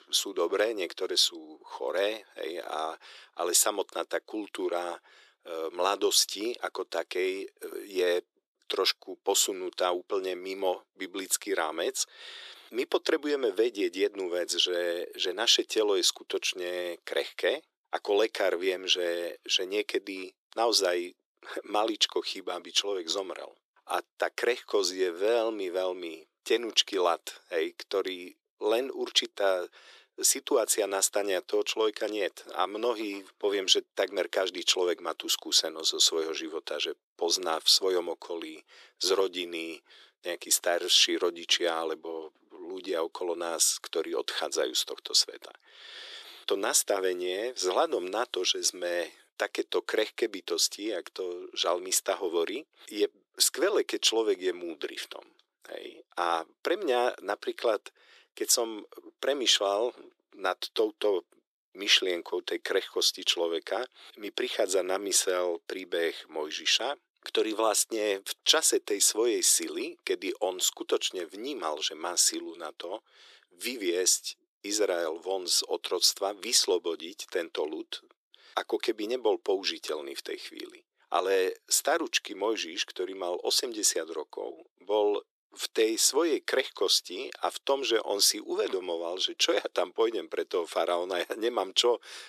sú dobré, niektoré sú choré, hej, a, ale samotná tá kultúra e, mladosti ako takej e, je trošku posunutá úplne mimo biblický rámec my potrebujeme vedieť jednu vec, že, že, naše telo je skutočne krehké. Ako lekár viem, že, že niekedy naozaj maličko chýba, aby človek zomrel. A tá krehkosť je veľmi, veľmi tenučký lat, ktorý len určitá situácia nastane a toho človeka nie. A mnohí, poviem, že takmer každý človek má tú skúsenosť zo svojho života, že pozná v svojom okolí, z rodiny, nejakí starší rodičia alebo ľudia okolo nás, ktorí odchádzajú z tohto sveta. To nastavenie vzhľadom na to, že sme takéto krehké bytosti, ako to žalmista hovorí, je skvelé, keď človek je múdry v tom. Hej? A pre mňa napríklad, keď som premyšľal nad touto myšlienkou tej krehkosti človeka, mi prichádza na mysel príbeh Mojžiša ktorý vlastne v čase tej svojej sily, kedy on skutočne vnímal, že má silu na to, vyviesť Izrael von z otroctva, vyslobodiť tento ľud, ako keby nebol použiteľný v tej chvíli. Ale staručky Mojžiš, ktorý mal 80 rokov, bol v tej svojej krehkosti a v tom, že on si uvedomoval, že čo ja tam pôjdem pre toho faraona, ja nemám, čo,